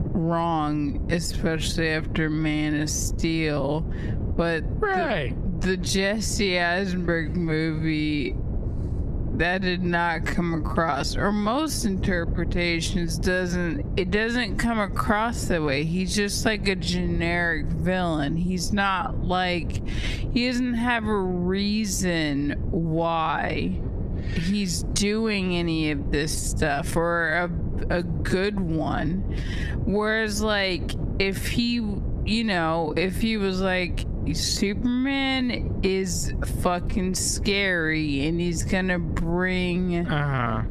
wrong, especially after Man of Steel. But right. the, the Jesse Eisenberg movie that did not come across or most interpretations doesn't it doesn't come across that way he's just like a generic villain he's not like he doesn't have a reason why he's doing any of this stuff or a, a good one whereas like if he you know if he was like superman is fucking scary and he's gonna bring uh-huh.